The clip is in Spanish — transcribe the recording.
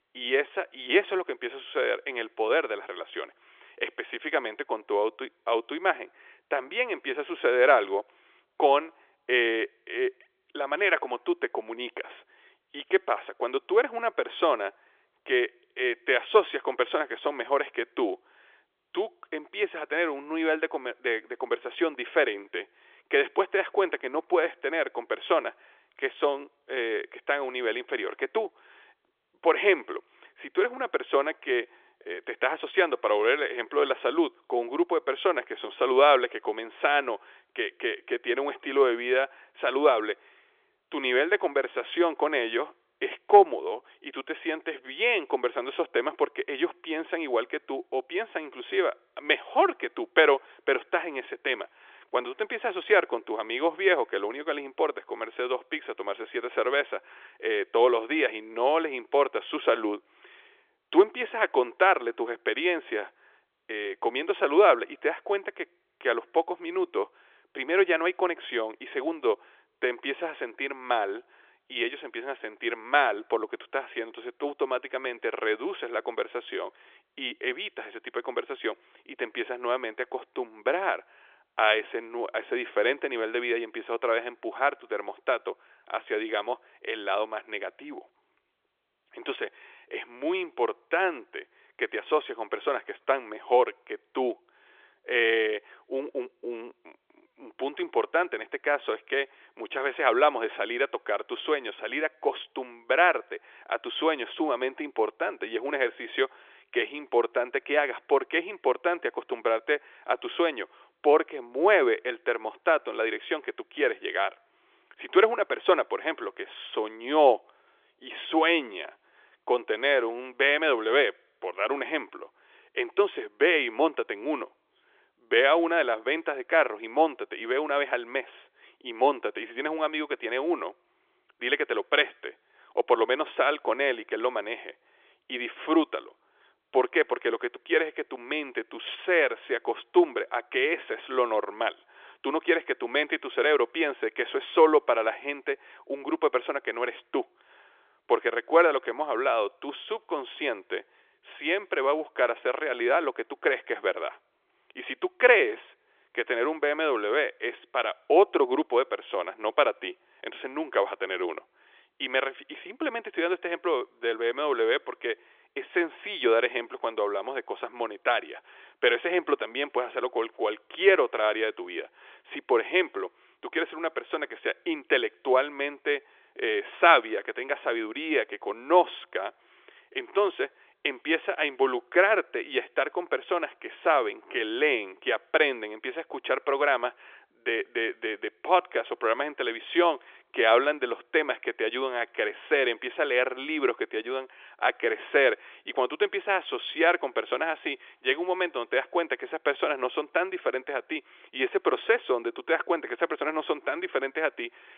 Y, esa, y eso es lo que empieza a suceder en el poder de las relaciones, específicamente con tu auto, autoimagen. También empieza a suceder algo con eh, eh, la manera como tú te comunicas. ¿Y qué pasa? Cuando tú eres una persona que eh, te asocias con personas que son mejores que tú, Tú empiezas a tener un nivel de, comer, de, de conversación diferente, que después te das cuenta que no puedes tener con personas que, son, eh, que están a un nivel inferior que tú. Por ejemplo, si tú eres una persona que eh, te estás asociando, para volver el ejemplo de la salud, con un grupo de personas que son saludables, que comen sano, que, que, que tienen un estilo de vida saludable, tu nivel de conversación con ellos es cómodo y tú te sientes bien conversando esos temas porque ellos piensan igual que tú o piensan inclusive mejor que tú, pero, pero estás en ese tema. Cuando tú te empiezas a asociar con tus amigos viejos, que lo único que les importa es comerse dos pizzas, tomarse siete cervezas eh, todos los días y no les importa su salud, tú empiezas a contarle tus experiencias eh, comiendo saludable y te das cuenta que, que a los pocos minutos, primero ya no hay conexión y segundo, te empiezas a sentir mal. Y ellos empiezan a sentir mal por lo que tú estás haciendo. Entonces tú automáticamente reduces la conversación y evitas ese tipo de conversación y te empiezas nuevamente a acostumbrar a ese, a ese diferente nivel de vida y empiezas otra vez a empujar tu termostato hacia, digamos, el lado más negativo. Entonces es muy importante que te asocies con personas que están mejor que tú. Eh, un, un, un, un punto importante en este caso es que muchas veces hablamos de salir a tocar tu sueño, salir a acostumbrarte a tu sueño es sumamente importante y es un ejercicio que es importante que hagas. ¿Por qué es importante acostumbrarte a tu sueño? Porque mueve el termostato en la dirección que tú quieres llegar. Si tú eres una persona, por ejemplo, que soñó y sueña con tener un BMW, por dar un ejemplo, entonces ve y montate en uno. Ve a una de las ventas de carros y montate, y ve una vez al mes y montate. Y si tienes un amigo que tiene uno, dile que te lo preste, o por lo menos sal con él y que él lo maneje, y disfrútalo. ¿Por qué? Porque lo que tú quieres es que tu mente, tu ser, se acostumbre a que eso es lo normal. Tú no quieres que tu mente y tu cerebro piense que eso es solo para la gente, un grupo de personas que no eres tú. Porque recuerda lo que hemos hablado, tu subconsciente siempre va a buscar hacer realidad lo que tú crees que es verdad. Y si tú crees que tener un BMW es para otro grupo de personas, no para ti, entonces nunca vas a tener uno. Y, me ref- y simplemente estoy dando este ejemplo del BMW porque es sencillo dar ejemplos cuando hablamos de cosas monetarias, pero ese ejemplo también puedes hacerlo con cualquier otra área de tu vida. Si, por ejemplo, tú quieres ser una persona que sea intelectualmente eh, sabia, que tenga sabiduría, que conozca, entonces... Empieza a involucrarte y a estar con personas que saben, que leen, que aprenden. Empieza a escuchar programas de, de, de, de podcast o programas en televisión que hablan de los temas que te ayudan a crecer. Empieza a leer libros que te ayudan a crecer. Y cuando tú te empiezas a asociar con personas así, llega un momento donde te das cuenta que esas personas no son tan diferentes a ti. Y ese proceso donde tú te das cuenta que esas personas no son tan diferentes a ti